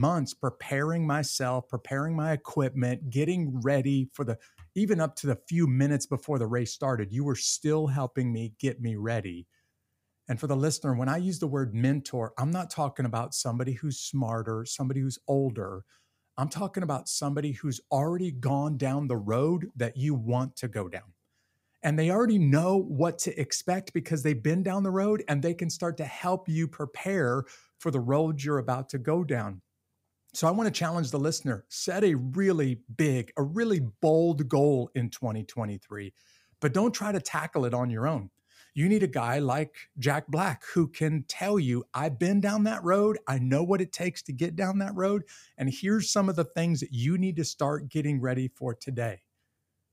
preparing myself, preparing my equipment, getting ready for the even up to the few minutes before the race started. You were still helping me get me ready. And for the listener, when I use the word mentor, I'm not talking about somebody who's smarter, somebody who's older. I'm talking about somebody who's already gone down the road that you want to go down. And they already know what to expect because they've been down the road and they can start to help you prepare for the road you're about to go down. So I wanna challenge the listener set a really big, a really bold goal in 2023, but don't try to tackle it on your own. You need a guy like Jack Black who can tell you I've been down that road, I know what it takes to get down that road, and here's some of the things that you need to start getting ready for today.